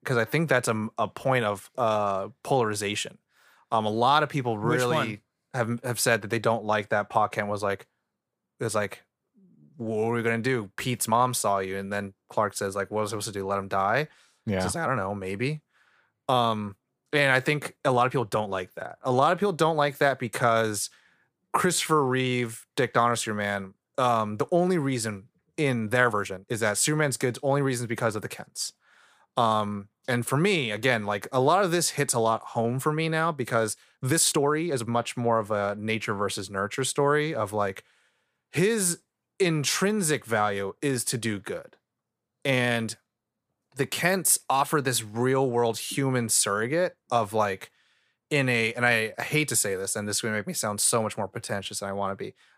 I think that's a, a point of uh polarization. Um a lot of people really have have said that they don't like that podcast was like it was like what are we going to do? Pete's mom saw you and then Clark says like what was we supposed to do? Let him die. Yeah. I, says, I don't know, maybe. Um and I think a lot of people don't like that. A lot of people don't like that because Christopher Reeve Dick Donner's your man, um the only reason in their version is that Superman's goods only reasons because of the Kents. Um, and for me, again, like a lot of this hits a lot home for me now because this story is much more of a nature versus nurture story of like his intrinsic value is to do good. And the Kents offer this real-world human surrogate of like, in a and I hate to say this, and this would make me sound so much more pretentious than I want to be,